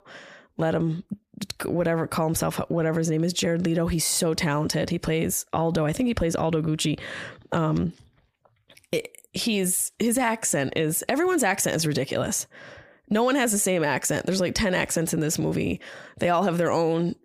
let him whatever call himself whatever his name is, Jared Leto. He's so talented. He plays Aldo. I think he plays Aldo Gucci um it, he's his accent is everyone's accent is ridiculous. No one has the same accent. There's like 10 accents in this movie. They all have their own